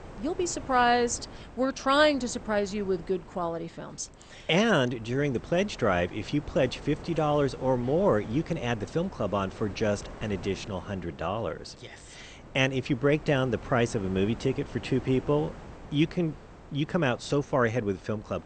you'll be surprised. We're trying to surprise you with good quality films. And during the pledge drive, if you pledge $50 or more, you can add the film club on for just an additional $100. Yes and if you break down the price of a movie ticket for two people you can you come out so far ahead with the film club